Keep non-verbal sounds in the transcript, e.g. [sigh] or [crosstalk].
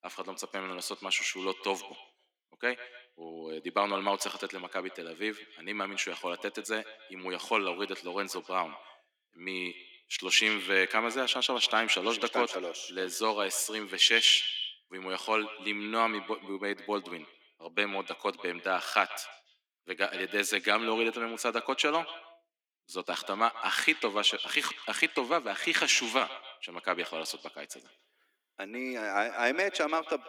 אף אחד לא מצפה ממנו לעשות משהו שהוא לא טוב בו, אוקיי? Okay? דיברנו wär.. על מה הוא צריך לתת למכבי תל אביב, אני מאמין שהוא יכול לתת את זה, אם הוא יכול להוריד את לורנזו בראון מ-30 וכמה זה, השעה שמה? [אז] 2-3 דקות? 3. לאזור ה-26, ואם הוא יכול למנוע מבוא, מבית בולדווין הרבה מאוד דקות בעמדה אחת, ועל ידי זה גם להוריד את הממוצע הדקות שלו? זאת ההחתמה הכי, הכי, הכי טובה והכי חשובה שמכבי יכולה לעשות בקיץ הזה. אני, האמת שאמרת